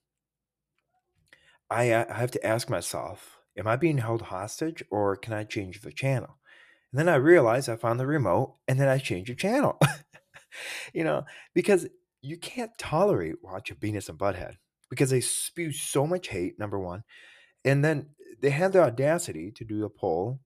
i, I have to ask myself Am I being held hostage or can I change the channel? And then I realize I found the remote and then I changed the channel. you know, because you can't tolerate watching Venus and Butthead because they spew so much hate, number one. And then they had the audacity to do a poll